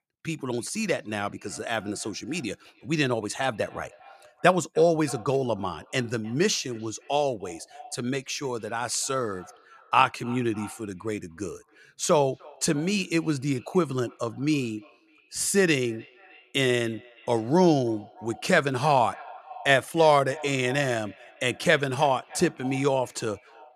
People don't see that now because of having the social media, but we didn't always have that right. That was always a goal of mine. And the mission was always to make sure that I served our community for the greater good. So to me, it was the equivalent of me sitting in a room with Kevin Hart at Florida AM and Kevin Hart tipping me off to